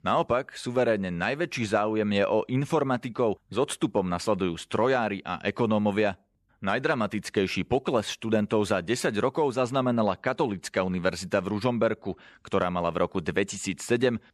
Naopak, suverénne najväčší záujem je o informatikov, s odstupom nasledujú strojári a ekonómovia. Najdramatickejší pokles študentov za 10 rokov zaznamenala Katolická univerzita v Ružomberku, ktorá mala v roku 2007